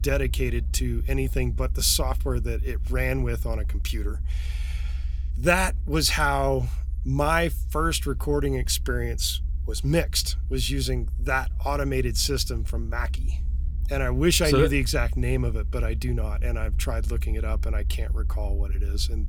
dedicated to anything but the software that it ran with on a computer that was how my first recording experience was mixed was using that automated system from Mackie and i wish so i knew it? the exact name of it but i do not and i've tried looking it up and i can't recall what it is and